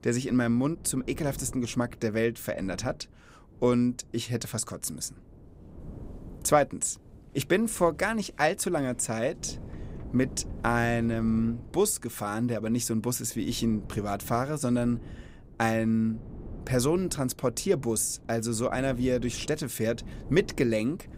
der sich in meinem Mund zum ekelhaftesten Geschmack der Welt verändert hat. Und ich hätte fast kotzen müssen. Zweitens. Ich bin vor gar nicht allzu langer Zeit mit einem Bus gefahren, der aber nicht so ein Bus ist, wie ich ihn privat fahre, sondern ein Personentransportierbus, also so einer, wie er durch Städte fährt, mit Gelenk,